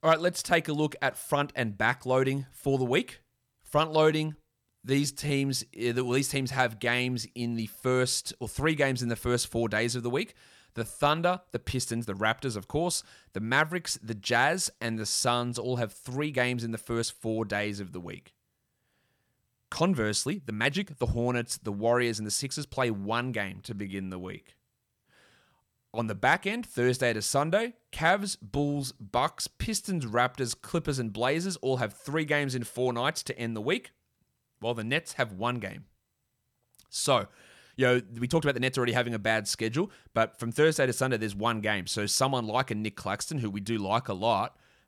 All right, let's take a look at front and back loading for the week. Front loading, these teams, well, these teams have games in the first, or three games in the first four days of the week. The Thunder, the Pistons, the Raptors, of course, the Mavericks, the Jazz, and the Suns all have three games in the first four days of the week. Conversely, the Magic, the Hornets, the Warriors, and the Sixers play one game to begin the week. On the back end Thursday to Sunday, Cavs, Bulls, Bucks, Pistons, Raptors, Clippers and Blazers all have 3 games in 4 nights to end the week, while the Nets have 1 game. So, you know, we talked about the Nets already having a bad schedule, but from Thursday to Sunday there's 1 game. So, someone like a Nick Claxton who we do like a lot,